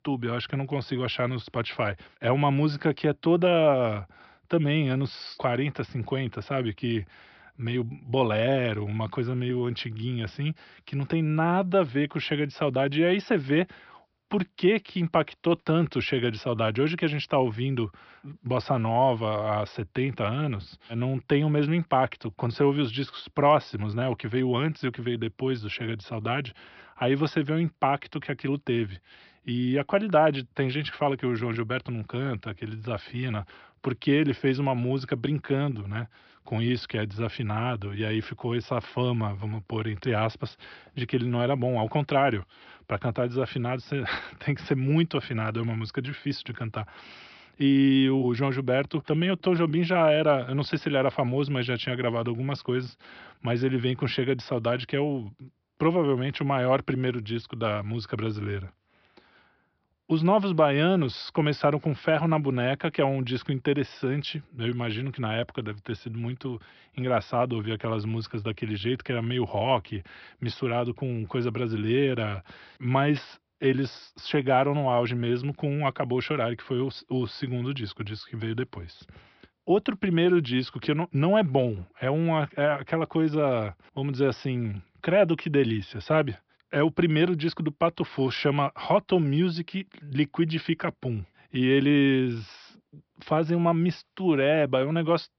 Eu acho que eu não consigo achar no Spotify... É uma música que é toda... Também... Anos 40, 50... Sabe? Que... Meio bolero... Uma coisa meio antiguinha assim... Que não tem nada a ver com Chega de Saudade... E aí você vê... Por que, que impactou tanto o Chega de Saudade? Hoje, que a gente está ouvindo Bossa Nova há 70 anos, não tem o mesmo impacto. Quando você ouve os discos próximos, né, o que veio antes e o que veio depois do Chega de Saudade, Aí você vê o impacto que aquilo teve. E a qualidade, tem gente que fala que o João Gilberto não canta, que ele desafina, porque ele fez uma música brincando, né, com isso que é desafinado e aí ficou essa fama, vamos pôr entre aspas, de que ele não era bom. Ao contrário, para cantar desafinado você tem que ser muito afinado, é uma música difícil de cantar. E o João Gilberto, também o Tom Jobim já era, eu não sei se ele era famoso, mas já tinha gravado algumas coisas, mas ele vem com Chega de Saudade que é o Provavelmente o maior primeiro disco da música brasileira. Os Novos Baianos começaram com Ferro na Boneca, que é um disco interessante. Eu imagino que na época deve ter sido muito engraçado ouvir aquelas músicas daquele jeito, que era meio rock, misturado com coisa brasileira. Mas eles chegaram no auge mesmo com Acabou Chorar, que foi o segundo disco, o disco que veio depois. Outro primeiro disco, que não é bom, é, uma, é aquela coisa, vamos dizer assim credo que delícia sabe é o primeiro disco do Patufu chama Rotomusic Music liquidifica Pum. e eles fazem uma mistureba é um negócio